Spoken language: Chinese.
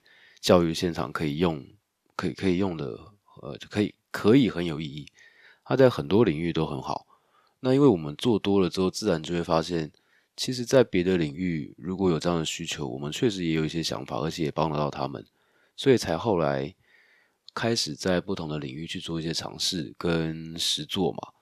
教育现场可以用，可以可以用的，呃，就可以可以很有意义。它在很多领域都很好。那因为我们做多了之后，自然就会发现，其实，在别的领域如果有这样的需求，我们确实也有一些想法，而且也帮得到他们，所以才后来开始在不同的领域去做一些尝试跟实做嘛